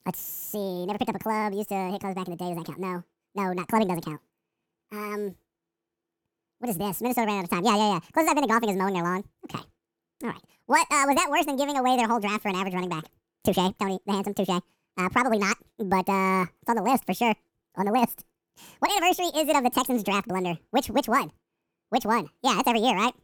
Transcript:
let's see. Never picked up a club. Used to hit clubs back in the day. Does that count? No, no, not clubbing doesn't count. Um, what is this? Minnesota ran out of time. Yeah, yeah, yeah. Closest I've been to golfing is mowing their lawn okay all right what uh, was that worse than giving away their whole draft for an average running back Touche Tony the handsome Touche uh, probably not but uh, it's on the list for sure on the list what anniversary is it of the Texans draft blunder which which one which one yeah that's every year right